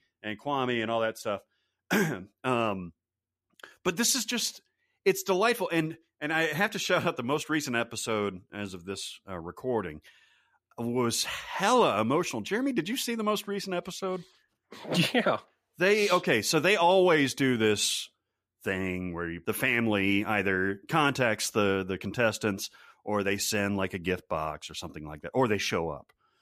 and Kwame and all that stuff, um, but this is just—it's delightful. And and I have to shout out the most recent episode as of this uh, recording was hella emotional. Jeremy, did you see the most recent episode? Yeah. They okay, so they always do this thing where the family either contacts the the contestants or they send like a gift box or something like that, or they show up.